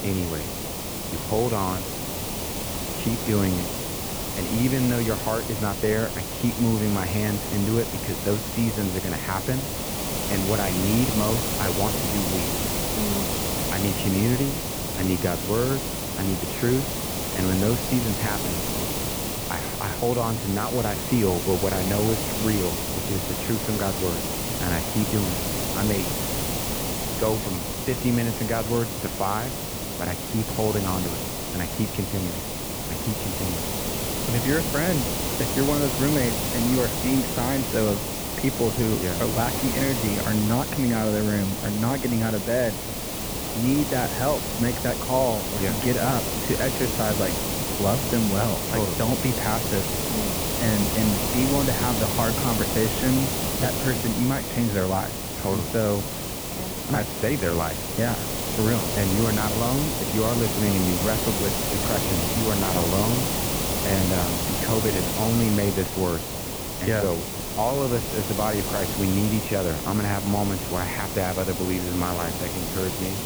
anyways. You hold on, you keep doing it. And even though your heart is not there, I keep moving my hands into it because those seasons are going to happen. And what I need most, I want to do least. Mm. I need community. I need God's word. I need the truth. And when those seasons happen, I, I hold on to not what I feel, but what I know is real, which is the truth from God's word. And I keep doing it. I may go from 50 minutes in God's word to five, but I keep holding on to it and I keep continuing and I keep continuing. And if you're a friend, if you're one of those roommates, and you are seeing signs though of people who yeah. are lacking energy, are not coming out of the room, are not getting out of bed, need that help to make that call or yeah. to get up to exercise, like love them well. Yeah, like, totally, don't be passive, mm. and and be willing to have the hard conversations. That person, you might change their life. Totally, and so Skin. Might know. save their life. Yeah, for real. And you are not alone. If you are listening and you've wrestled with depression, you are not alone and um, and covid has only made this worse and yeah. so all of us as the body of christ we need each other i'm gonna have moments where i have to have other believers in my life that can encourage me